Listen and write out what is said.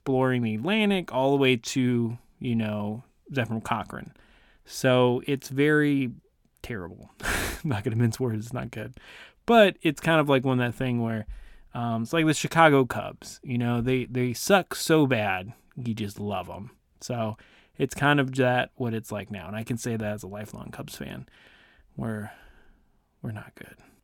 the atlantic all the way to you know zephram cochrane so it's very terrible. I'm not gonna mince words. It's not good, but it's kind of like one of that thing where um, it's like the Chicago Cubs. You know, they they suck so bad, you just love them. So it's kind of that what it's like now, and I can say that as a lifelong Cubs fan, where we're not good.